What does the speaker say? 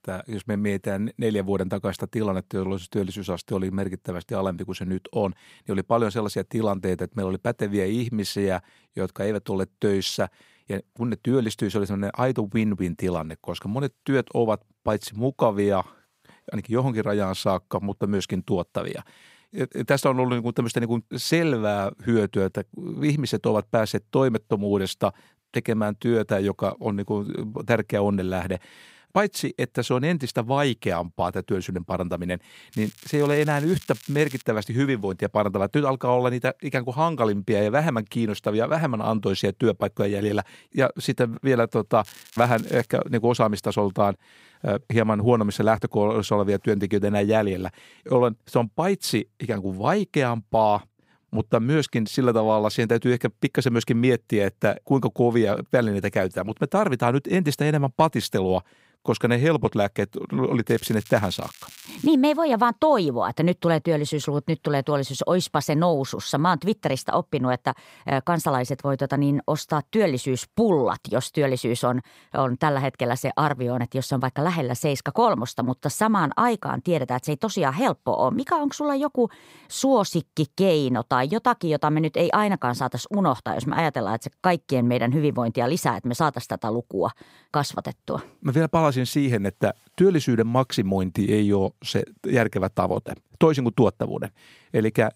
jos me mietitään neljän vuoden takaista tilannetta, jolloin työllisyysaste oli merkittävästi alempi kuin se nyt on, niin oli paljon sellaisia tilanteita, että meillä oli päteviä ihmisiä, jotka eivät ole töissä, ja kun ne työllistyy, se oli sellainen aito win-win-tilanne, koska monet työt ovat paitsi mukavia, ainakin johonkin rajaan saakka, mutta myöskin tuottavia. Tässä on ollut niin kuin, niin kuin selvää hyötyä, että ihmiset ovat päässeet toimettomuudesta tekemään työtä, joka on niin kuin tärkeä onnellähde. Paitsi, että se on entistä vaikeampaa tämä työllisyyden parantaminen, niin se ei ole enää yhtä merkittävästi hyvinvointia parantava. Nyt alkaa olla niitä ikään kuin hankalimpia ja vähemmän kiinnostavia, vähemmän antoisia työpaikkoja jäljellä. Ja sitten vielä tota, vähän ehkä niin kuin osaamistasoltaan äh, hieman huonommissa lähtökohdissa olevia työntekijöitä enää jäljellä. Se on paitsi ikään kuin vaikeampaa, mutta myöskin sillä tavalla siihen täytyy ehkä pikkasen myöskin miettiä, että kuinka kovia välineitä käytetään. Mutta me tarvitaan nyt entistä enemmän patistelua koska ne helpot lääkkeet oli teepsine tähän saakka. Niin, me ei voida vaan toivoa, että nyt tulee työllisyysluvut, nyt tulee työllisyys, oispa se nousussa. Mä oon Twitteristä oppinut, että kansalaiset voi tota, niin, ostaa työllisyyspullat, jos työllisyys on, on tällä hetkellä se arvio, että jos on vaikka lähellä 7.3, mutta samaan aikaan tiedetään, että se ei tosiaan helppo ole. Mikä on sulla joku suosikkikeino tai jotakin, jota me nyt ei ainakaan saataisiin unohtaa, jos me ajatellaan, että se kaikkien meidän hyvinvointia lisää, että me saataisiin tätä lukua kasvatettua? Mä vielä siihen, että työllisyyden maksimointi ei ole se järkevä tavoite, toisin kuin tuottavuuden. Eli